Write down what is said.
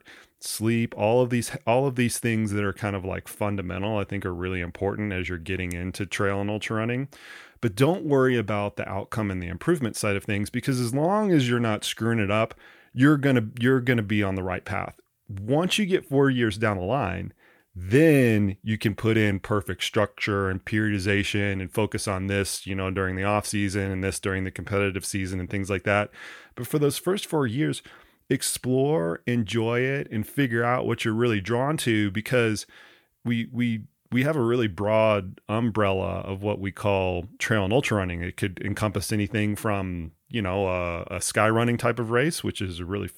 sleep, all of these all of these things that are kind of like fundamental, I think are really important as you're getting into trail and ultra running. But don't worry about the outcome and the improvement side of things because as long as you're not screwing it up, you're going to you're going to be on the right path. Once you get 4 years down the line, then you can put in perfect structure and periodization and focus on this you know during the off season and this during the competitive season and things like that but for those first four years explore enjoy it and figure out what you're really drawn to because we we we have a really broad umbrella of what we call trail and ultra running it could encompass anything from you know a, a sky running type of race which is a really